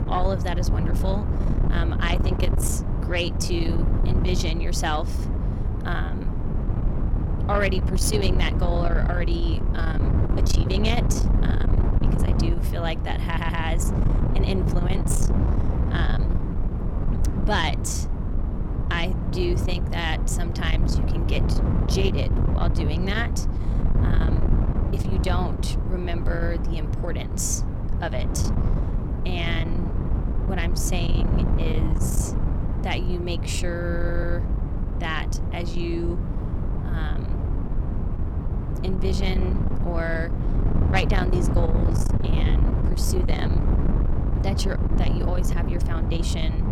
all of that is wonderful. Um, I think it's great to envision yourself um already pursuing that goal or already um achieving it um because I do feel like that has an influence um but I do think that sometimes you can get jaded while doing that um if you don't remember the importance of it and what I'm saying is that you make sure that as you um, envision or write down these goals and pursue them, that you're that you always have your foundation